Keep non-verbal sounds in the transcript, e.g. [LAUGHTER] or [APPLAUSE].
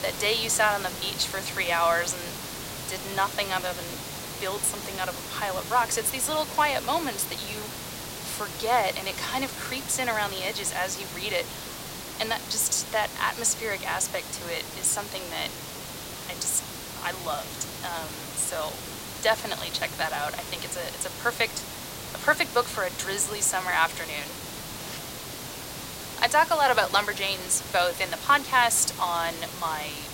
that day you sat on the beach for 3 hours and did nothing other than build something out of a pile of rocks. It's these little quiet moments that you forget and it kind of creeps in around the edges as you read it. And that just that atmospheric aspect to it is something that I just I loved. Um so definitely check that out. I think it's a it's a perfect a perfect book for a drizzly summer afternoon. [LAUGHS] I talk a lot about Lumberjanes both in the podcast on my